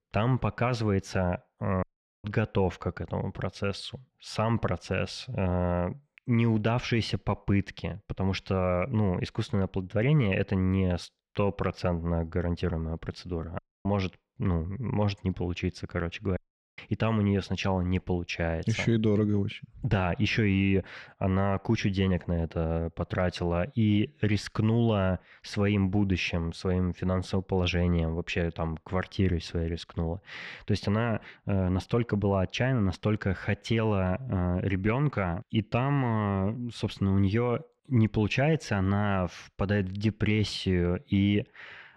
Там показывается подготовка к этому процессу, сам процесс, неудавшиеся попытки, потому что, ну, искусственное оплодотворение это не стопроцентно гарантированная процедура. может ну, может не получиться, короче говоря. И там у нее сначала не получается. Еще и дорого очень. Да, еще и она кучу денег на это потратила, и рискнула своим будущим, своим финансовым положением, вообще там квартирой своей рискнула. То есть она настолько была отчаяна, настолько хотела ребенка, и там, собственно, у нее не получается, она впадает в депрессию, и